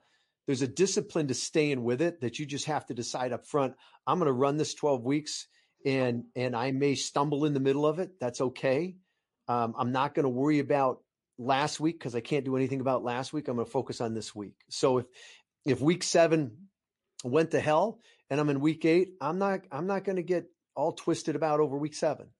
there's a discipline to staying with it that you just have to decide up front. I'm going to run this twelve weeks. And, and I may stumble in the middle of it. That's okay. Um, I'm not going to worry about last week because I can't do anything about last week. I'm going to focus on this week. So if if week seven went to hell and I'm in week eight, I'm not I'm not going to get all twisted about over week seven.